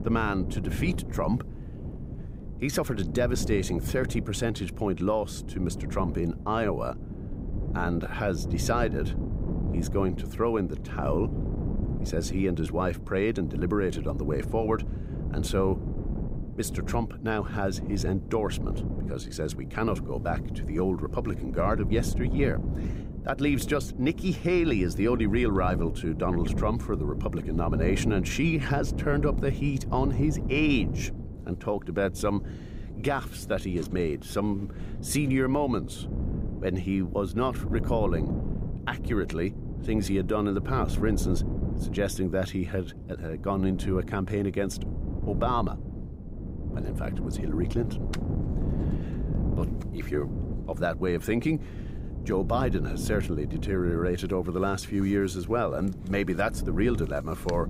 the man to defeat Trump, he suffered a devastating 30 percentage point loss to Mr. Trump in Iowa. And has decided, he's going to throw in the towel. He says he and his wife prayed and deliberated on the way forward, and so, Mr. Trump now has his endorsement because he says we cannot go back to the old Republican guard of yesteryear. That leaves just Nikki Haley as the only real rival to Donald Trump for the Republican nomination, and she has turned up the heat on his age and talked about some gaffes that he has made, some senior moments. When he was not recalling accurately things he had done in the past, for instance, suggesting that he had, had gone into a campaign against Obama. Well, in fact it was Hillary Clinton. But if you're of that way of thinking, Joe Biden has certainly deteriorated over the last few years as well. And maybe that's the real dilemma for